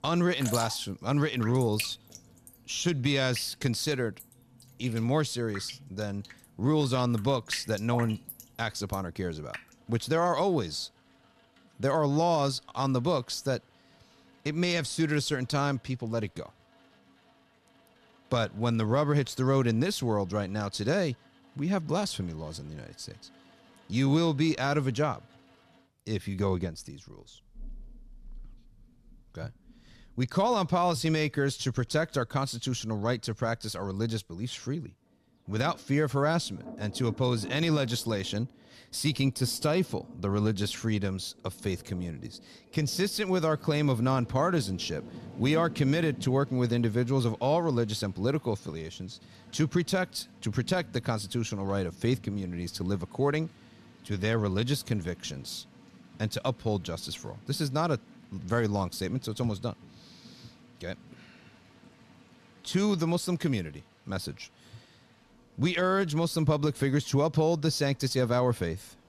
Unwritten blasphemy, unwritten rules, should be as considered even more serious than rules on the books that no one acts upon or cares about. Which there are always, there are laws on the books that it may have suited a certain time. People let it go, but when the rubber hits the road in this world right now, today we have blasphemy laws in the United States. You will be out of a job if you go against these rules. Okay. We call on policymakers to protect our constitutional right to practice our religious beliefs freely, without fear of harassment, and to oppose any legislation seeking to stifle the religious freedoms of faith communities. Consistent with our claim of nonpartisanship, we are committed to working with individuals of all religious and political affiliations to protect to protect the constitutional right of faith communities to live according to their religious convictions and to uphold justice for all. This is not a very long statement, so it's almost done. Okay. To the Muslim community, message We urge Muslim public figures to uphold the sanctity of our faith